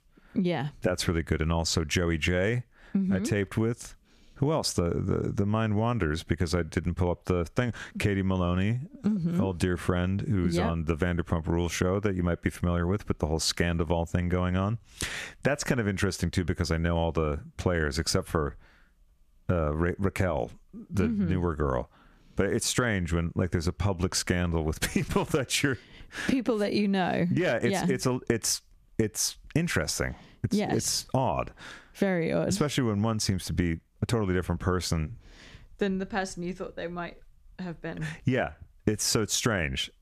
Yeah. That's really good. And also Joey J, mm-hmm. I taped with. Who else? The, the the mind wanders because I didn't pull up the thing. Katie Maloney, mm-hmm. old dear friend, who's yep. on the Vanderpump Rules show that you might be familiar with, but the whole Scandival thing going on. That's kind of interesting too because I know all the players except for uh, Ra- Raquel, the mm-hmm. newer girl. But it's strange when like there's a public scandal with people that you're people that you know. Yeah, it's yeah. it's a it's it's interesting. It's yes. it's odd. Very odd. Especially when one seems to be a totally different person than the person you thought they might have been yeah it's so strange